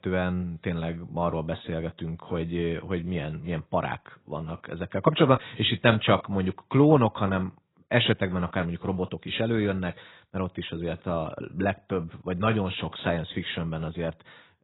tényleg arról beszélgetünk, hogy, hogy milyen, milyen parák vannak ezekkel kapcsolatban, és itt nem csak mondjuk klónok, hanem esetekben akár mondjuk robotok is előjönnek, mert ott is azért a legtöbb, vagy nagyon sok science fictionben azért